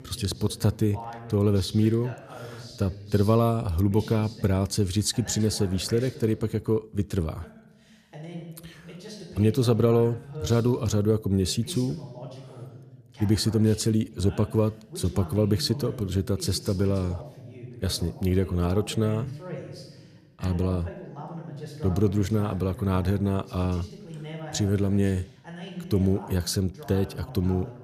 Prostě z podstaty tohle vesmíru. Ta trvalá, hluboká práce vždycky přinese výsledek, který pak jako vytrvá. A mě to zabralo řadu a řadu jako měsíců, Kdybych si to měl celý zopakovat, zopakoval bych si to, protože ta cesta byla jasně někde jako náročná, ale byla dobrodružná a byla jako nádherná a přivedla mě k tomu, jak jsem teď a k tomu,